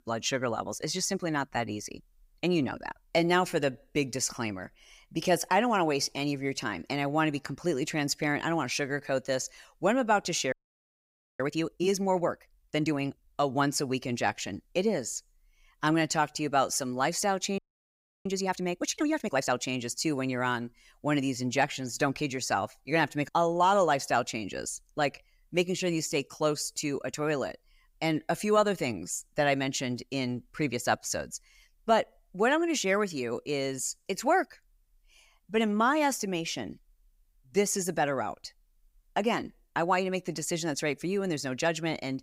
blood sugar levels. It's just simply not that easy. And you know that. And now for the big disclaimer. Because I don't want to waste any of your time and I want to be completely transparent, I don't want to sugarcoat this. What I'm about to share with you is more work than doing a once a week injection. It is. I'm going to talk to you about some lifestyle changes you have to make, which you know you have to make lifestyle changes too when you're on one of these injections. Don't kid yourself. You're going to have to make a lot of lifestyle changes, like making sure that you stay close to a toilet and a few other things that I mentioned in previous episodes. But what I'm gonna share with you is it's work, but in my estimation, this is a better route. Again, I want you to make the decision that's right for you, and there's no judgment, and